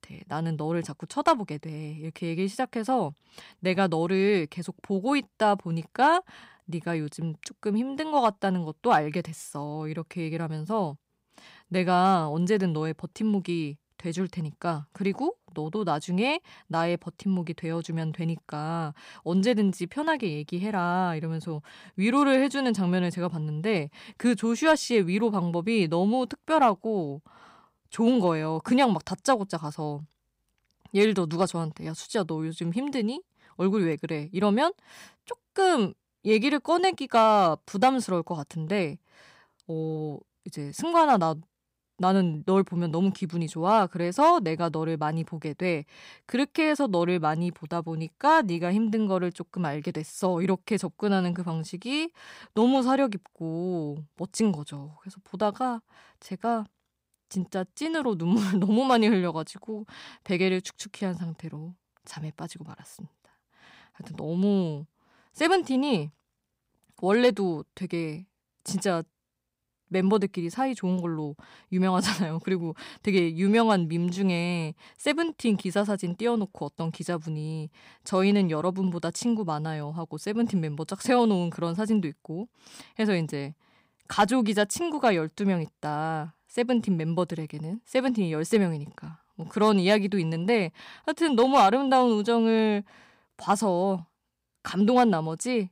나는 너를 자꾸 쳐다보게 돼. 이렇게 얘기를 시작해서 내가 너를 계속 보고 있다 보니까 네가 요즘 조금 힘든 것 같다는 것도 알게 됐어. 이렇게 얘기를 하면서 내가 언제든 너의 버팀목이 돼줄 테니까 그리고. 너도 나중에 나의 버팀목이 되어주면 되니까 언제든지 편하게 얘기해라 이러면서 위로를 해주는 장면을 제가 봤는데 그 조슈아 씨의 위로 방법이 너무 특별하고 좋은 거예요. 그냥 막 다짜고짜 가서 예를 들어 누가 저한테 야 수지야 너 요즘 힘드니? 얼굴 왜 그래? 이러면 조금 얘기를 꺼내기가 부담스러울 것 같은데 어 이제 승관아 나 나는 널 보면 너무 기분이 좋아. 그래서 내가 너를 많이 보게 돼. 그렇게 해서 너를 많이 보다 보니까 네가 힘든 거를 조금 알게 됐어. 이렇게 접근하는 그 방식이 너무 사려깊고 멋진 거죠. 그래서 보다가 제가 진짜 찐으로 눈물을 너무 많이 흘려가지고 베개를 축축히 한 상태로 잠에 빠지고 말았습니다. 하여튼 너무 세븐틴이 원래도 되게 진짜 멤버들끼리 사이 좋은 걸로 유명하잖아요. 그리고 되게 유명한 밈 중에 세븐틴 기사 사진 띄워놓고 어떤 기자분이 저희는 여러분보다 친구 많아요 하고 세븐틴 멤버 쫙 세워놓은 그런 사진도 있고 해서 이제 가족이자 친구가 12명 있다. 세븐틴 멤버들에게는. 세븐틴이 13명이니까. 뭐 그런 이야기도 있는데 하여튼 너무 아름다운 우정을 봐서 감동한 나머지